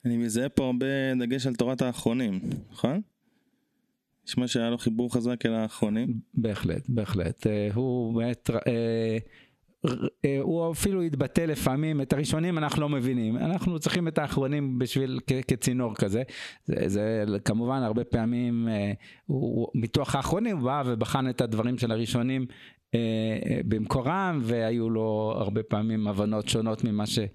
אני מזהה פה הרבה דגש על תורת האחרונים, נכון? נשמע שהיה לו חיבור חזק אל האחרונים. בהחלט, בהחלט. הוא אפילו התבטא לפעמים, את הראשונים אנחנו לא מבינים. אנחנו צריכים את האחרונים בשביל, כצינור כזה. זה כמובן הרבה פעמים... מתוך האחרונים הוא בא ובחן את הדברים של הראשונים אה, במקורם, והיו לו הרבה פעמים הבנות שונות ממה, ש,